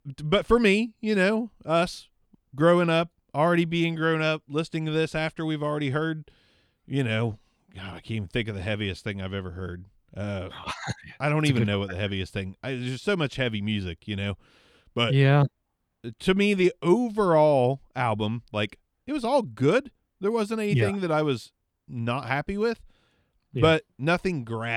but for me, you know, us growing up, already being grown up, listening to this after we've already heard, you know. God, I can't even think of the heaviest thing I've ever heard. Uh, oh, I don't even know part. what the heaviest thing. I, there's just so much heavy music, you know. But yeah, to me, the overall album, like it was all good. There wasn't anything yeah. that I was not happy with. Yeah. But nothing